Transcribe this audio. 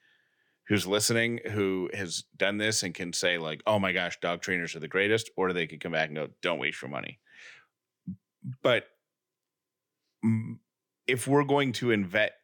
who's listening who has done this and can say like oh my gosh dog trainers are the greatest or they could come back and go don't waste your money but if we're going to invest